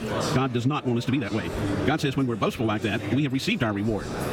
God does not want us to be that way. God says when we're boastful like that, we have received our reward.